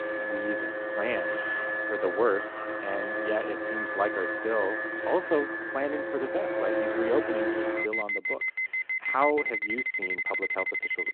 we even plan? For the worst and yet it seems like are still also planning for the best, right? These reopenings are still on the books. How have you seen public health officials